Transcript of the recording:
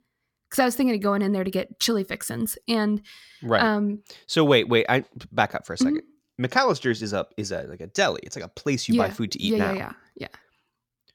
Because I was thinking of going in there to get chili fixings. And right. Um, so wait, wait, I back up for a second. McAllister's mm-hmm. is a, is a like a deli. It's like a place you yeah. buy food to eat. Yeah, now. yeah, yeah, yeah.